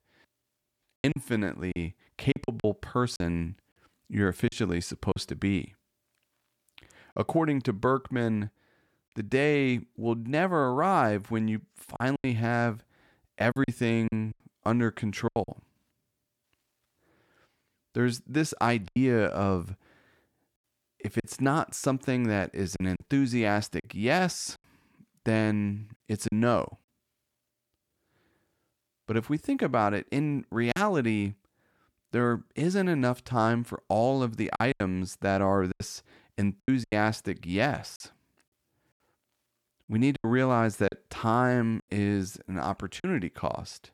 infinitely capable person. You're officially supposed to be. According to Berkman, the day will never arrive when you finally have everything under control. There's this idea of if it's not something that is an enthusiastic yes, then it's a no. But if we think about it, in reality, there isn't enough time for all of the items that are this enthusiastic yes we need to realize that time is an opportunity cost